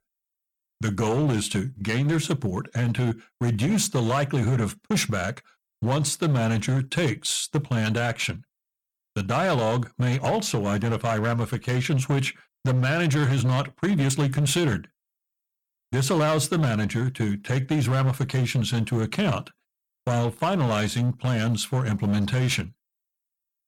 The goal is to gain their support and to reduce the likelihood of pushback once the manager takes the planned action. The dialogue may also identify ramifications which the manager has not previously considered. This allows the manager to take these ramifications into account. While finalizing plans for implementation,